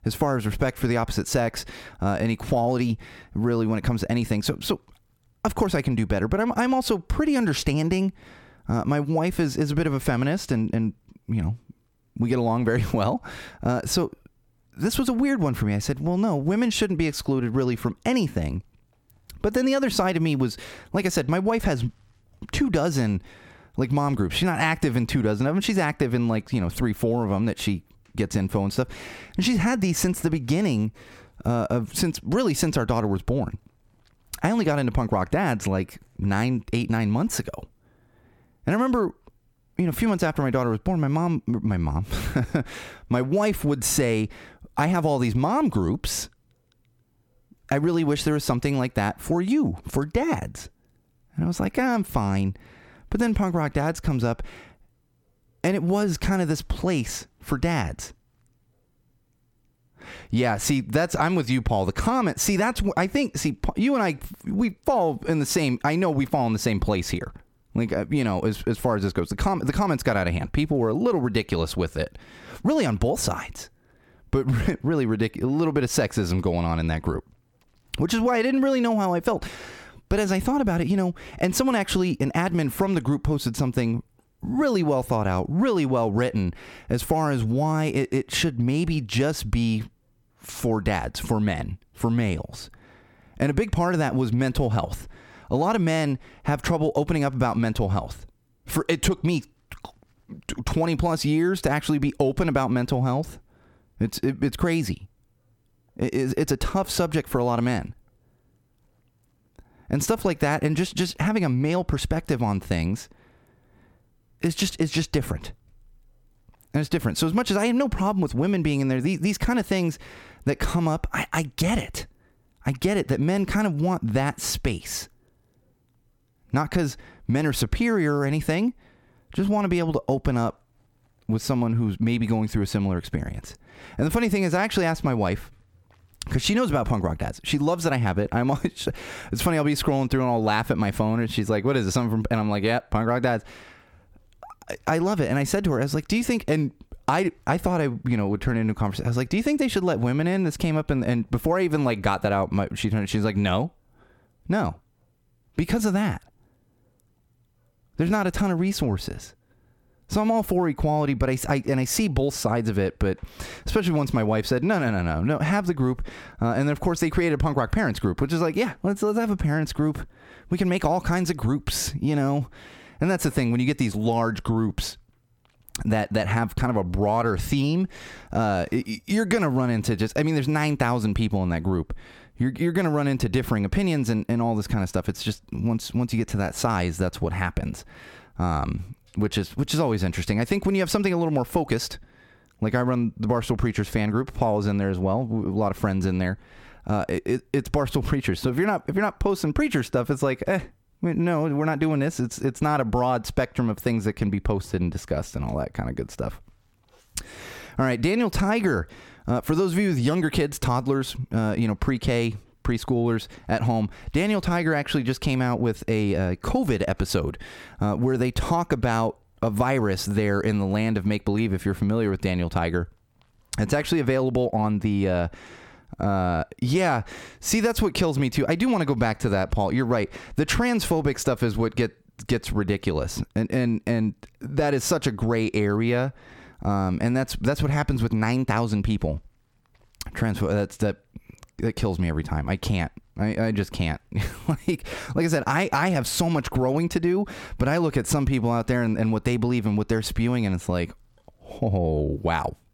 as far as respect for the opposite sex, uh, and equality, really, when it comes to anything. So, so, of course, I can do better, but I'm, I'm also pretty understanding. Uh, my wife is is a bit of a feminist, and and you know, we get along very well. Uh, so. This was a weird one for me. I said, "Well, no, women shouldn't be excluded really from anything." But then the other side of me was, like I said, my wife has two dozen, like mom groups. She's not active in two dozen of them. She's active in like you know three, four of them that she gets info and stuff. And she's had these since the beginning uh, of since really since our daughter was born. I only got into punk rock dads like nine, eight, nine months ago. And I remember, you know, a few months after my daughter was born, my mom, my mom, my wife would say i have all these mom groups i really wish there was something like that for you for dads and i was like ah, i'm fine but then punk rock dads comes up and it was kind of this place for dads yeah see that's i'm with you paul the comment see that's what, i think see you and i we fall in the same i know we fall in the same place here like you know as, as far as this goes the com- the comments got out of hand people were a little ridiculous with it really on both sides but really, ridiculous. A little bit of sexism going on in that group, which is why I didn't really know how I felt. But as I thought about it, you know, and someone actually, an admin from the group posted something really well thought out, really well written, as far as why it, it should maybe just be for dads, for men, for males. And a big part of that was mental health. A lot of men have trouble opening up about mental health. For it took me twenty plus years to actually be open about mental health. It's, it, it's crazy. It, it's a tough subject for a lot of men. And stuff like that, and just just having a male perspective on things is just, it's just different. And it's different. So, as much as I have no problem with women being in there, these, these kind of things that come up, I, I get it. I get it that men kind of want that space. Not because men are superior or anything, just want to be able to open up with someone who's maybe going through a similar experience and the funny thing is i actually asked my wife because she knows about punk rock dads she loves that i have it I'm always, it's funny i'll be scrolling through and i'll laugh at my phone and she's like what is it something from and i'm like yeah punk rock dads I, I love it and i said to her i was like do you think and i, I thought i you know would turn it into a conversation i was like do you think they should let women in this came up in, and before i even like got that out my she turned she's like no no because of that there's not a ton of resources so I'm all for equality, but I, I, and I see both sides of it, but especially once my wife said, "No, no, no, no, no, have the group." Uh, and then of course, they created a punk rock parents group, which is like, yeah let's let's have a parents group. We can make all kinds of groups, you know, and that's the thing when you get these large groups that that have kind of a broader theme, uh, you're going to run into just i mean there's nine thousand people in that group you're you're going to run into differing opinions and and all this kind of stuff. It's just once once you get to that size, that's what happens um which is, which is always interesting i think when you have something a little more focused like i run the barstool preachers fan group paul's in there as well a lot of friends in there uh, it, it's barstool preachers so if you're not if you're not posting preacher stuff it's like eh we, no we're not doing this it's, it's not a broad spectrum of things that can be posted and discussed and all that kind of good stuff all right daniel tiger uh, for those of you with younger kids toddlers uh, you know pre-k preschoolers at home daniel tiger actually just came out with a, a covid episode uh, where they talk about a virus there in the land of make believe. If you're familiar with Daniel Tiger, it's actually available on the. Uh, uh, yeah, see, that's what kills me too. I do want to go back to that, Paul. You're right. The transphobic stuff is what get gets ridiculous, and and and that is such a gray area. Um, and that's that's what happens with nine thousand people. Transpho- that's that that kills me every time. I can't. I, I just can't like like I said I I have so much growing to do but I look at some people out there and, and what they believe and what they're spewing and it's like oh wow